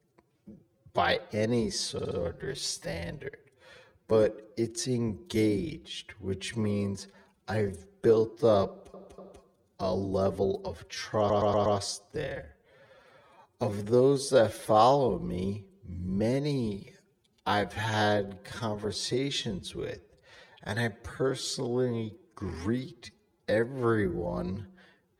by any sort of standard, but it's engaged, which means I've built up a level of trust there of those that follow me, many I've had conversations with, and I personally greet everyone